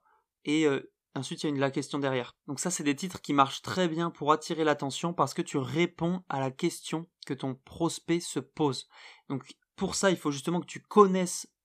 et euh, Ensuite, il y a une La question derrière. Donc ça, c'est des titres qui marchent très bien pour attirer l'attention parce que tu réponds à la question que ton prospect se pose. Donc pour ça, il faut justement que tu connaisses